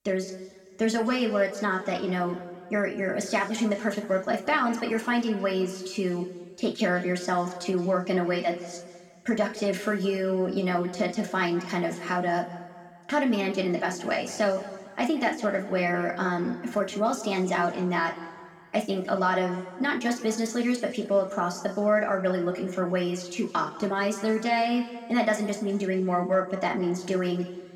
there's there's a way where it's not that you know you're you're establishing the perfect work life balance but you're finding ways to take care of yourself to work in a way that's productive for you you know to to find kind of how to how to manage it in the best way so I think that's sort of where um, Fortune Well stands out in that I think a lot of not just business leaders, but people across the board are really looking for ways to optimize their day. And that doesn't just mean doing more work, but that means doing,